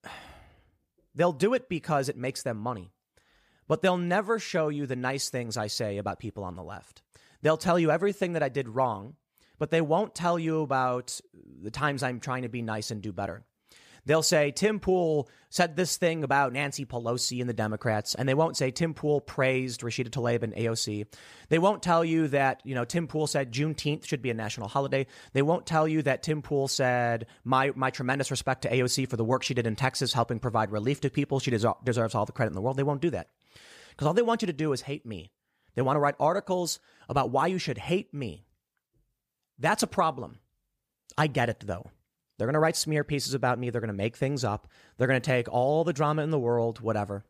they'll do it because it makes them money. But they'll never show you the nice things I say about people on the left. They'll tell you everything that I did wrong, but they won't tell you about the times I'm trying to be nice and do better. They'll say Tim Poole said this thing about Nancy Pelosi and the Democrats, and they won't say Tim Poole praised Rashida Tlaib and AOC. They won't tell you that, you know, Tim Pool said Juneteenth should be a national holiday. They won't tell you that Tim Poole said my, my tremendous respect to AOC for the work she did in Texas helping provide relief to people. She deserves all the credit in the world. They won't do that. Because all they want you to do is hate me. They want to write articles about why you should hate me. That's a problem. I get it, though. They're going to write smear pieces about me. They're going to make things up. They're going to take all the drama in the world, whatever,